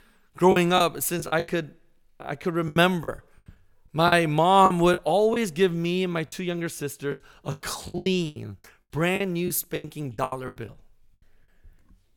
growing up since I could, I could remember, my mom would always give me and my two younger sisters a clean, brand new, spanking dollar bill.